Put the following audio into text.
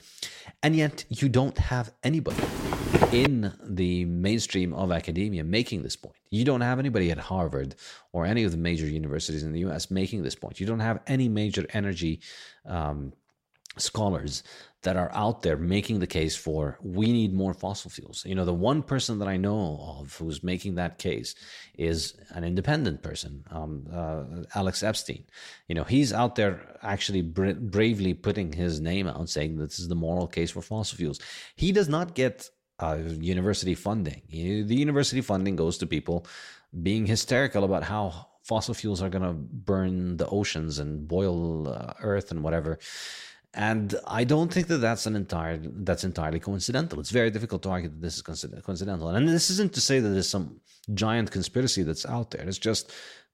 And yet, you don't have anybody in the mainstream of academia making this point. You don't have anybody at Harvard or any of the major universities in the U.S. making this point. You don't have any major energy um, scholars. That are out there making the case for we need more fossil fuels. You know, the one person that I know of who's making that case is an independent person, um, uh, Alex Epstein. You know, he's out there actually bri- bravely putting his name out saying this is the moral case for fossil fuels. He does not get uh, university funding. You know, the university funding goes to people being hysterical about how fossil fuels are gonna burn the oceans and boil uh, Earth and whatever. And I don't think that that's an entire that's entirely coincidental. It's very difficult to argue that this is coincidental. And this isn't to say that there's some giant conspiracy that's out there. It's just